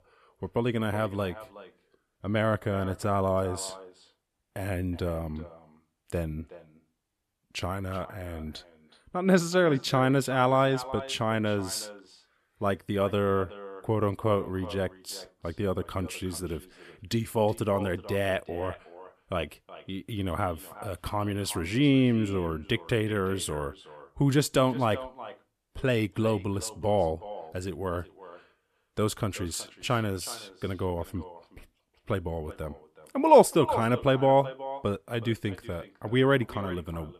We're probably gonna have like America and its allies, and um, then China and not necessarily China's allies, but China's like the other quote unquote rejects, like the other countries that have defaulted on their debt, or like y- you know have uh, communist regimes or dictators or who just don't like. Play globalist ball, as it were. Those countries, China's gonna go off and play ball with them. And we'll all still kind of play ball, but I do think that we already kind of live in a,